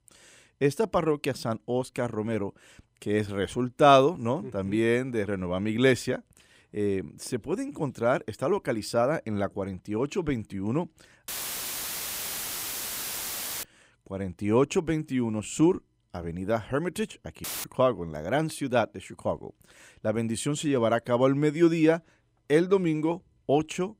Esta parroquia San Oscar Romero, que es resultado ¿no? también de Renovar Mi Iglesia, eh, se puede encontrar, está localizada en la 4821, 4821 Sur, Avenida Hermitage, aquí en Chicago, en la gran ciudad de Chicago. La bendición se llevará a cabo el mediodía, el domingo 8